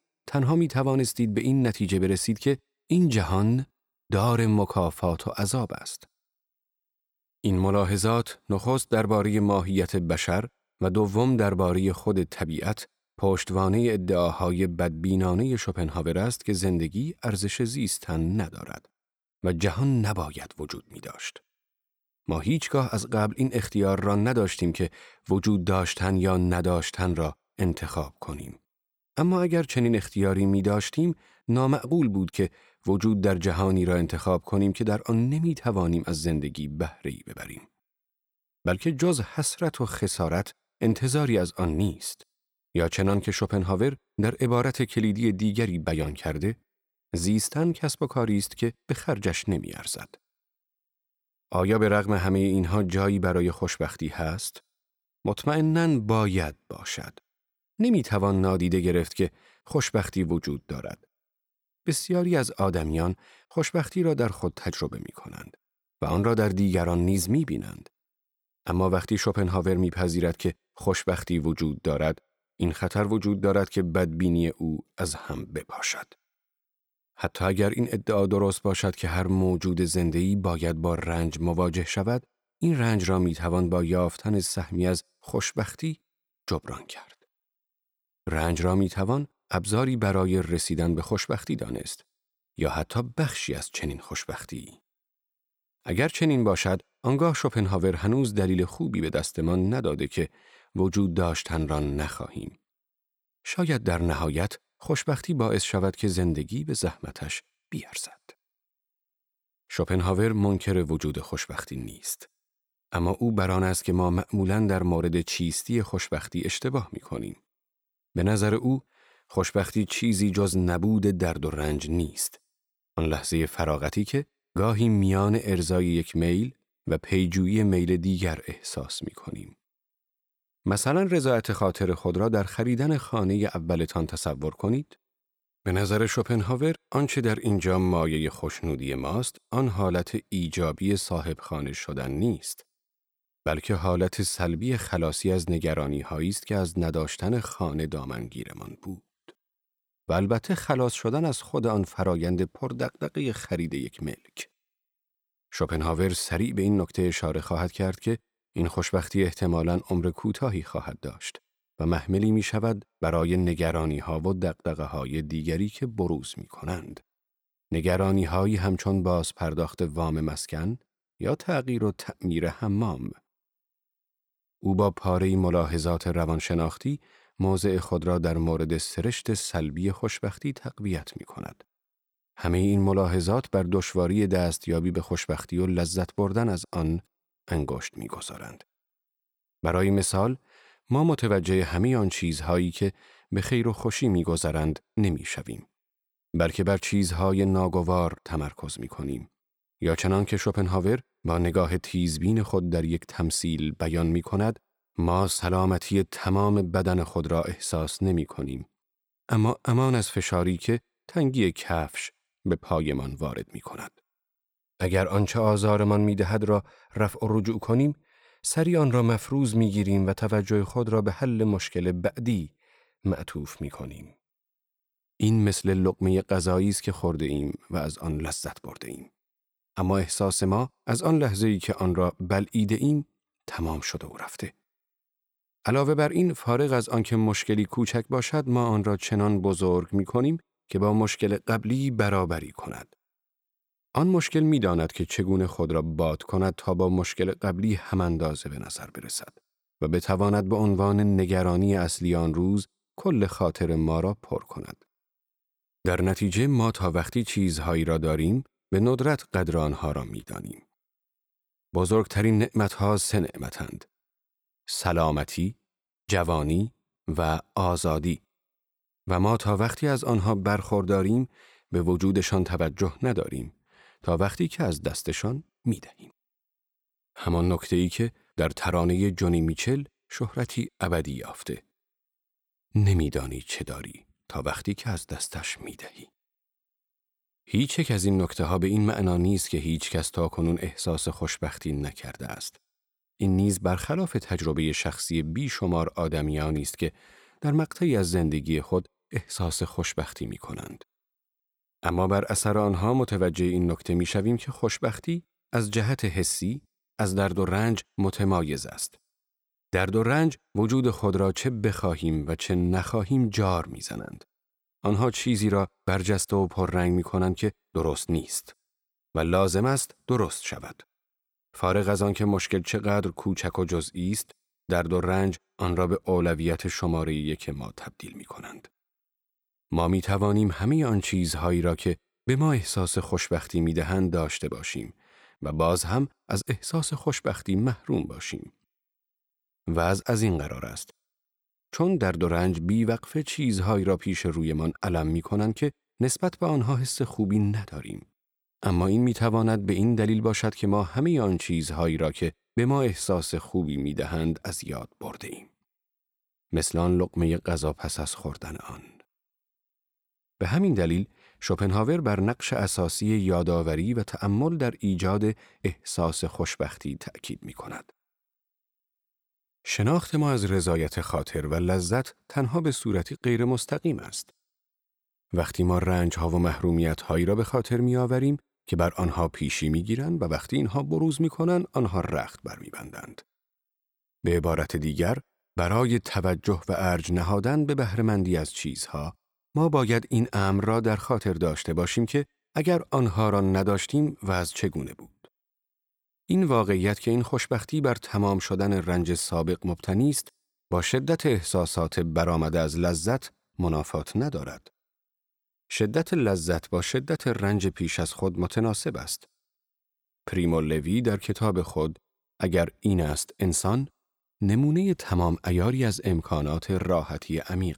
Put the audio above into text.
تنها می توانستید به این نتیجه برسید که این جهان دار مکافات و عذاب است. این ملاحظات نخست درباره ماهیت بشر و دوم درباره خود طبیعت پشتوانه ادعاهای بدبینانه شپنهاور است که زندگی ارزش زیستن ندارد و جهان نباید وجود می داشت. ما هیچگاه از قبل این اختیار را نداشتیم که وجود داشتن یا نداشتن را انتخاب کنیم. اما اگر چنین اختیاری می داشتیم، نامعقول بود که وجود در جهانی را انتخاب کنیم که در آن نمی توانیم از زندگی بهرهی ببریم. بلکه جز حسرت و خسارت انتظاری از آن نیست. یا چنان که شپنهاور در عبارت کلیدی دیگری بیان کرده، زیستن کسب و کاری است که به خرجش نمی آیا به رغم همه اینها جایی برای خوشبختی هست؟ مطمئنا باید باشد. نمی توان نادیده گرفت که خوشبختی وجود دارد. بسیاری از آدمیان خوشبختی را در خود تجربه می کنند و آن را در دیگران نیز می بینند. اما وقتی شپنهاور می پذیرت که خوشبختی وجود دارد، این خطر وجود دارد که بدبینی او از هم بپاشد. حتی اگر این ادعا درست باشد که هر موجود زندهی باید با رنج مواجه شود، این رنج را میتوان با یافتن سهمی از خوشبختی جبران کرد. رنج را میتوان ابزاری برای رسیدن به خوشبختی دانست یا حتی بخشی از چنین خوشبختی. اگر چنین باشد، آنگاه شپنهاور هنوز دلیل خوبی به دستمان نداده که وجود داشتن را نخواهیم. شاید در نهایت خوشبختی باعث شود که زندگی به زحمتش بیارزد. شپنهاور منکر وجود خوشبختی نیست. اما او بران است که ما معمولا در مورد چیستی خوشبختی اشتباه می کنیم. به نظر او، خوشبختی چیزی جز نبود درد و رنج نیست. آن لحظه فراغتی که گاهی میان ارزای یک میل و پیجویی میل دیگر احساس می کنیم. مثلا رضایت خاطر خود را در خریدن خانه اولتان تصور کنید؟ به نظر شپنهاور، آنچه در اینجا مایه خوشنودی ماست، آن حالت ایجابی صاحب خانه شدن نیست. بلکه حالت سلبی خلاصی از نگرانی است که از نداشتن خانه دامنگیرمان بود. و البته خلاص شدن از خود آن فرایند پردقدقی خرید یک ملک. شپنهاور سریع به این نکته اشاره خواهد کرد که این خوشبختی احتمالاً عمر کوتاهی خواهد داشت و محملی می شود برای نگرانی ها و دقدقه های دیگری که بروز می کنند. نگرانی هایی همچون باز پرداخت وام مسکن یا تغییر و تعمیر حمام. او با پاره ملاحظات روانشناختی موضع خود را در مورد سرشت سلبی خوشبختی تقویت می کند. همه این ملاحظات بر دشواری دستیابی به خوشبختی و لذت بردن از آن انگشت میگذارند. برای مثال ما متوجه همه آن چیزهایی که به خیر و خوشی میگذرند نمیشویم. بلکه بر چیزهای ناگوار تمرکز می کنیم. یا چنان که شپنهاور با نگاه تیزبین خود در یک تمثیل بیان می کند، ما سلامتی تمام بدن خود را احساس نمی کنیم. اما امان از فشاری که تنگی کفش به پایمان وارد می کند. اگر آنچه آزارمان میدهد را رفع و رجوع کنیم سری آن را مفروض میگیریم و توجه خود را به حل مشکل بعدی معطوف میکنیم این مثل لقمه غذایی است که خورده ایم و از آن لذت برده ایم. اما احساس ما از آن لحظه ای که آن را بل ایده ایم تمام شده و رفته علاوه بر این فارغ از آن که مشکلی کوچک باشد ما آن را چنان بزرگ میکنیم که با مشکل قبلی برابری کند آن مشکل می داند که چگونه خود را باد کند تا با مشکل قبلی هم اندازه به نظر برسد و به تواند به عنوان نگرانی اصلی آن روز کل خاطر ما را پر کند. در نتیجه ما تا وقتی چیزهایی را داریم به ندرت قدر آنها را می بزرگترین نعمت ها سه نعمتند. سلامتی، جوانی و آزادی. و ما تا وقتی از آنها برخورداریم به وجودشان توجه نداریم تا وقتی که از دستشان می دهیم. همان نکته ای که در ترانه جونی میچل شهرتی ابدی یافته. نمیدانی چه داری تا وقتی که از دستش می دهی. هیچ از این نکته ها به این معنا نیست که هیچ کس تا کنون احساس خوشبختی نکرده است. این نیز برخلاف تجربه شخصی بی شمار است که در مقطعی از زندگی خود احساس خوشبختی می کنند. اما بر اثر آنها متوجه این نکته میشویم که خوشبختی از جهت حسی از درد و رنج متمایز است درد و رنج وجود خود را چه بخواهیم و چه نخواهیم جار میزنند آنها چیزی را برجسته و پر رنگ می کنند که درست نیست و لازم است درست شود فارغ از آنکه مشکل چقدر کوچک و جزئی است درد و رنج آن را به اولویت شماره یک ما تبدیل می کنند ما می توانیم همه آن چیزهایی را که به ما احساس خوشبختی می دهند داشته باشیم و باز هم از احساس خوشبختی محروم باشیم. و از از این قرار است. چون در و رنج بی چیزهایی را پیش رویمان من علم می کنند که نسبت به آنها حس خوبی نداریم. اما این می تواند به این دلیل باشد که ما همه آن چیزهایی را که به ما احساس خوبی می دهند از یاد برده ایم. مثلان لقمه غذا پس از خوردن آن. به همین دلیل شپنهاور بر نقش اساسی یادآوری و تأمل در ایجاد احساس خوشبختی تأکید می کند. شناخت ما از رضایت خاطر و لذت تنها به صورتی غیر مستقیم است. وقتی ما رنجها و محرومیت را به خاطر می آوریم، که بر آنها پیشی می گیرن و وقتی اینها بروز می کنن، آنها رخت بر می بندند. به عبارت دیگر برای توجه و ارج نهادن به بهرهمندی از چیزها ما باید این امر را در خاطر داشته باشیم که اگر آنها را نداشتیم و از چگونه بود. این واقعیت که این خوشبختی بر تمام شدن رنج سابق مبتنی است با شدت احساسات برآمده از لذت منافات ندارد. شدت لذت با شدت رنج پیش از خود متناسب است. پریمو لوی در کتاب خود اگر این است انسان نمونه تمام ایاری از امکانات راحتی